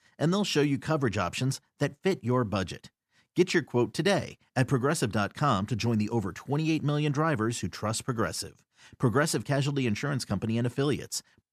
and they'll show you coverage options that fit your budget. Get your quote today at progressive.com to join the over 28 million drivers who trust Progressive. Progressive Casualty Insurance Company and Affiliates.